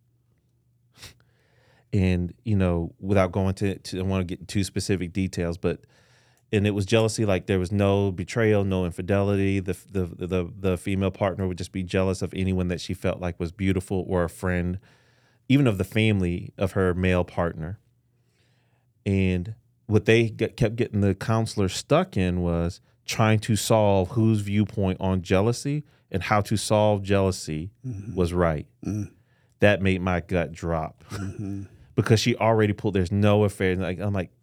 and you know without going to, to i want to get too specific details but and it was jealousy like there was no betrayal no infidelity the the, the the the female partner would just be jealous of anyone that she felt like was beautiful or a friend even of the family of her male partner. And what they kept getting the counselor stuck in was trying to solve whose viewpoint on jealousy and how to solve jealousy mm-hmm. was right. Mm-hmm. That made my gut drop because she already pulled, there's no affair. I'm like,